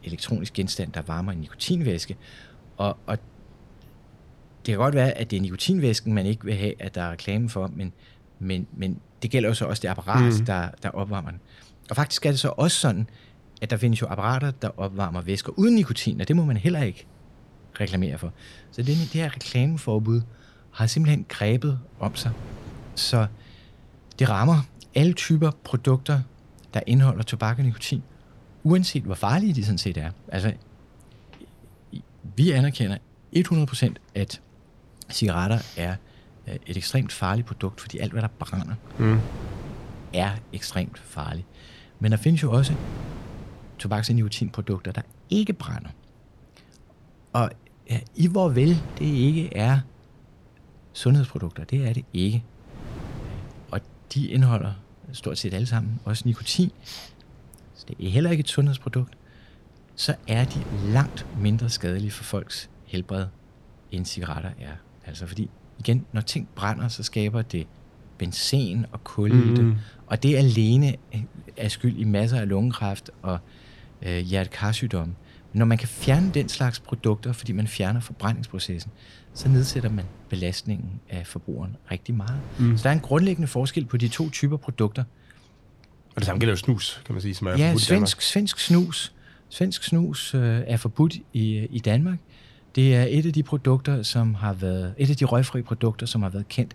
elektronisk genstand, der varmer en nikotinvæske. Og, og det kan godt være, at det er nikotinvæsken, man ikke vil have, at der er reklame for, men, men, men det gælder jo så også det apparat, der, der opvarmer den. Og faktisk er det så også sådan, at der findes jo apparater, der opvarmer væsker uden nikotin, og det må man heller ikke reklamere for. Så det her reklameforbud har simpelthen grebet om sig. Så det rammer alle typer produkter, der indeholder tobak og nikotin, uanset hvor farlige de sådan set er. Altså, vi anerkender 100%, at cigaretter er et ekstremt farligt produkt, fordi alt hvad der brænder, mm. er ekstremt farligt. Men der findes jo også tobaks- og nikotinprodukter, der ikke brænder. Og ja, i hvorvel det ikke er sundhedsprodukter, det er det ikke. Og de indeholder stort set alle sammen også nikotin. Så det er heller ikke et sundhedsprodukt. Så er de langt mindre skadelige for folks helbred, end cigaretter er. Altså fordi igen, når ting brænder, så skaber det benzen og kul mm. Og det er alene er skyld i masser af lungekræft og et hjert- men når man kan fjerne den slags produkter, fordi man fjerner forbrændingsprocessen, så nedsætter man belastningen af forbrugeren rigtig meget. Mm. Så der er en grundlæggende forskel på de to typer produkter. Og det samme gælder jo snus, kan man sige, som er ja, forbudt svensk, i svensk snus, svensk snus er forbudt i, i Danmark. Det er et af de produkter, som har været et af de røgfri produkter, som har været kendt